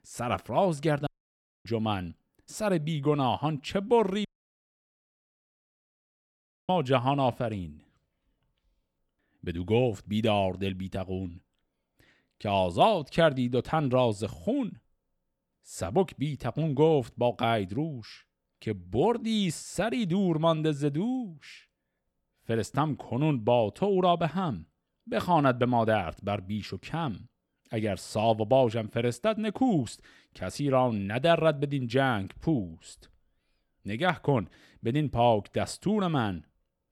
سرفراز گردم انجمن سر بی گناهان چه بری ما جهان آفرین بدو گفت بیدار دل بی تقون که آزاد کردی دو تن راز خون سبک بی تقون گفت با قید روش که بردی سری دور مانده زدوش فرستم کنون با تو او را به هم بخاند به مادرت بر بیش و کم اگر سا و باجم فرستد نکوست کسی را ندرد بدین جنگ پوست نگه کن بدین پاک دستور من